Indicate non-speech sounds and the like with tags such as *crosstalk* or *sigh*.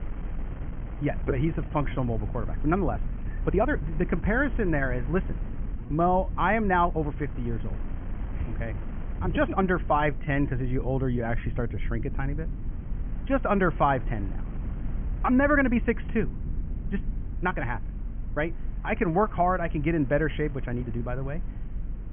yeah but he's a functional mobile quarterback but nonetheless but the other the comparison there is listen mo i am now over 50 years old okay i'm just *laughs* under 510 because as you older you actually start to shrink a tiny bit just under 510 now i'm never gonna be 6'2 just not gonna happen right I can work hard. I can get in better shape, which I need to do, by the way.